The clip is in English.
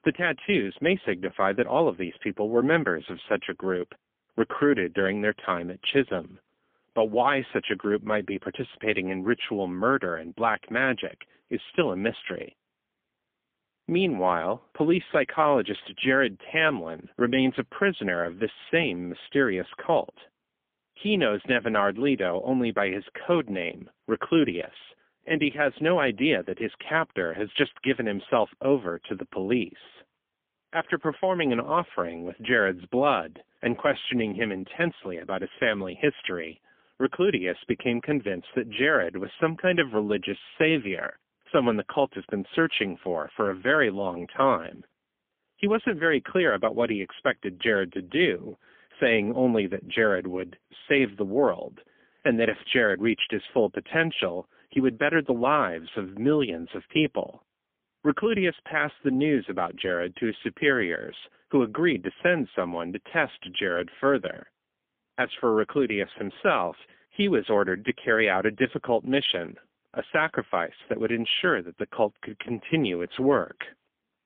The tattoos may signify that all of these people were members of such a group, recruited during their time at Chisholm. But why such a group might be participating in ritual murder and black magic is still a mystery. Meanwhile, police psychologist Jared Tamlin remains a prisoner of this same mysterious cult. He knows Nevenard Lido only by his code name, Recludius, and he has no idea that his captor has just given himself over to the police. After performing an offering with Jared's blood and questioning him intensely about his family history, Recludius became convinced that Jared was some kind of religious savior someone the cult has been searching for for a very long time. He wasn't very clear about what he expected Jared to do, saying only that Jared would save the world, and that if Jared reached his full potential, he would better the lives of millions of people. Reclutius passed the news about Jared to his superiors, who agreed to send someone to test Jared further. As for Reclutius himself, he was ordered to carry out a difficult mission. A sacrifice that would ensure that the cult could continue its work.